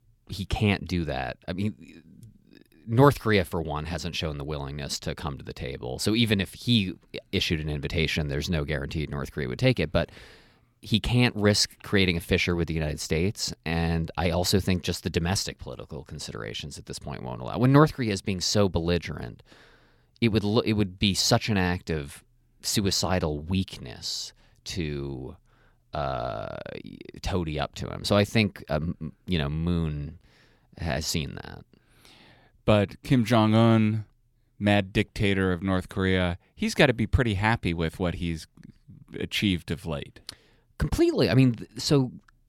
he can't do that. I mean North Korea for one hasn't shown the willingness to come to the table. So even if he issued an invitation there's no guarantee North Korea would take it, but he can't risk creating a fissure with the United States and I also think just the domestic political considerations at this point won't allow. When North Korea is being so belligerent, it would it would be such an act of Suicidal weakness to uh, toady up to him. So I think um, you know Moon has seen that. But Kim Jong Un, mad dictator of North Korea, he's got to be pretty happy with what he's achieved of late. Completely. I mean, so.